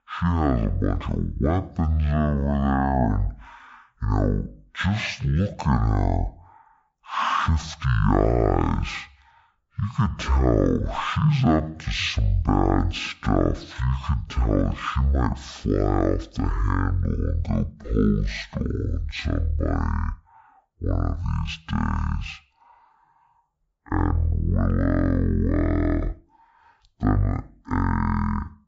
she has a bunch of weapons over there. and, you know, just look at her shifty eyes. you could tell she's up to some bad stuff. you could tell she might fly off the handle and go postal on somebody one of these days. and willow, uh, then a